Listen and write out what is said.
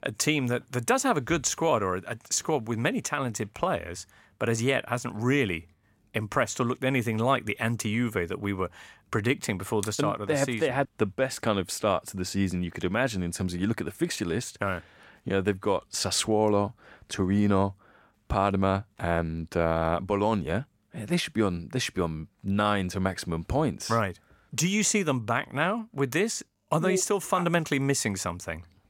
team that, that does have a good squad or a, a squad with many talented players, but as yet hasn't really impressed or looked anything like the anti uve that we were predicting before the start and of the have, season. They had the best kind of start to the season you could imagine in terms of, you look at the fixture list, right. you know, they've got Sassuolo, Torino, Padma and uh, Bologna. Yeah, they should be on they should be on nine to maximum points. Right. Do you see them back now with this? Are no. they still fundamentally missing something?